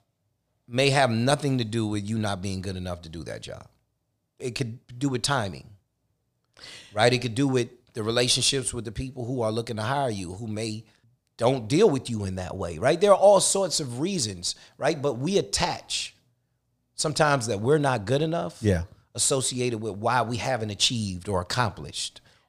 may have nothing to do with you not being good enough to do that job. It could do with timing, right? It could do with the relationships with the people who are looking to hire you, who may don't deal with you in that way right there are all sorts of reasons right but we attach sometimes that we're not good enough yeah associated with why we haven't achieved or accomplished